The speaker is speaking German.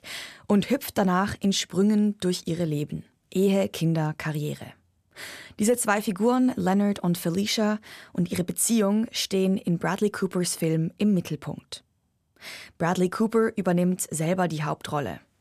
und hüpft danach in Sprüngen durch ihre Leben, Ehe, Kinder, Karriere. Diese zwei Figuren, Leonard und Felicia, und ihre Beziehung stehen in Bradley Coopers Film im Mittelpunkt. Bradley Cooper übernimmt selber die Hauptrolle